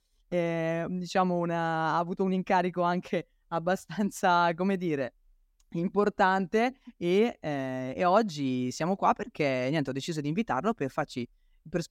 eh, diciamo una ha avuto un incarico anche abbastanza come dire Importante e, eh, e oggi siamo qua perché niente, ho deciso di invitarlo per farci. Per